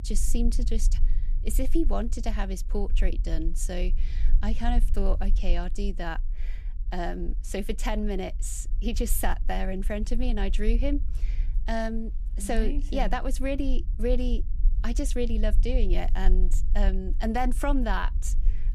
just seemed to just as if he wanted to have his portrait done so i kind of thought okay i'll do that um, so for 10 minutes he just sat there in front of me and i drew him um, so Amazing. yeah that was really really I just really love doing it, and um, and then from that,